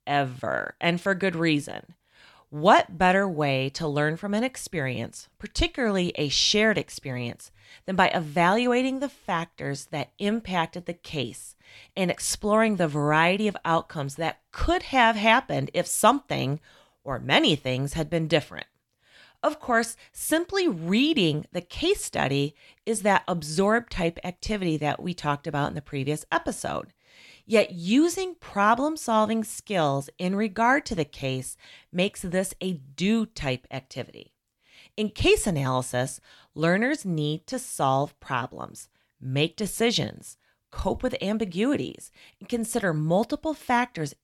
Ever, and for good reason. What better way to learn from an experience, particularly a shared experience, than by evaluating the factors that impacted the case and exploring the variety of outcomes that could have happened if something or many things had been different? Of course, simply reading the case study is that absorb type activity that we talked about in the previous episode. Yet, using problem solving skills in regard to the case makes this a do type activity. In case analysis, learners need to solve problems, make decisions, cope with ambiguities, and consider multiple factors